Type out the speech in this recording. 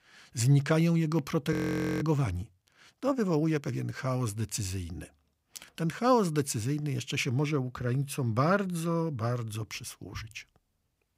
Znikają jego protegowani. To wywołuje pewien chaos decyzyjny. Ten chaos decyzyjny jeszcze się może Ukraińcom bardzo, bardzo przysłużyć.